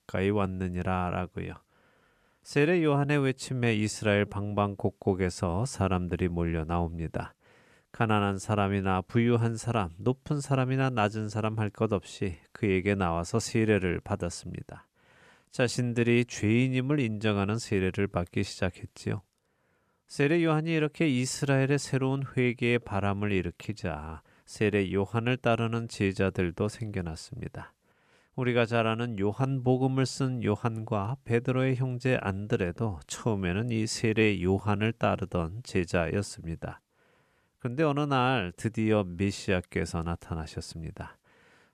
왔느니라라고요. 세례 요한의 외침에 이스라엘 방방곡곡에서 사람들이 몰려나옵니다. 가난한 사람이나 부유한 사람, 높은 사람이나 낮은 사람 할것 없이 그에게 나와서 세례를 받았습니다. 자신들이 죄인임을 인정하는 세례를 받기 시작했지요. 세례 요한이 이렇게 이스라엘의 새로운 회개의 바람을 일으키자 세례 요한을 따르는 제자들도 생겨났습니다. 우리가 잘 아는 요한복음을 쓴 요한과 베드로의 형제 안드레도 처음에는 이 세례 요한을 따르던 제자였습니다. 그런데 어느 날 드디어 메시아께서 나타나셨습니다.